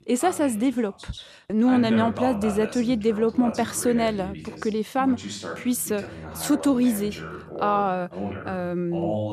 Et ça, ça se développe. Nous, on a mis en place des ateliers de développement personnel pour que les femmes puissent s'autoriser